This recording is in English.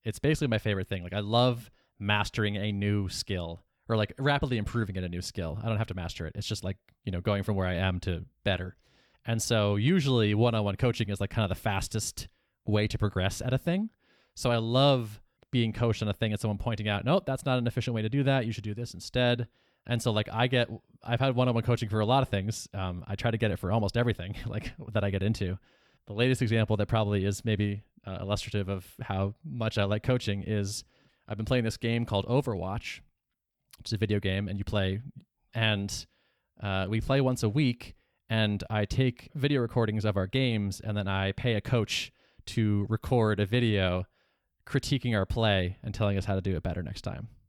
It's basically my favorite thing. Like I love mastering a new skill or like rapidly improving at a new skill. I don't have to master it. It's just like you know going from where I am to better. And so usually one on one coaching is like kind of the fastest. Way to progress at a thing, so I love being coached on a thing and someone pointing out, nope, that's not an efficient way to do that. You should do this instead. And so, like, I get, I've had one-on-one coaching for a lot of things. Um, I try to get it for almost everything, like that I get into. The latest example that probably is maybe uh, illustrative of how much I like coaching is, I've been playing this game called Overwatch, which is a video game, and you play, and uh, we play once a week. And I take video recordings of our games, and then I pay a coach to record a video critiquing our play and telling us how to do it better next time.